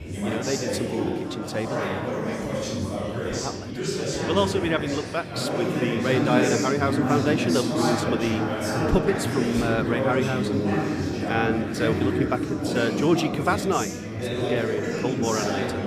you know, they did something on the kitchen table, and look where that led we'll also be having lookbacks with the ray and diana harryhausen foundation. they'll be bringing some of the, the puppets from uh, ray harryhausen. and uh, we'll be looking back at uh, georgi kavazny. he's a hungarian cold war animator. Uh,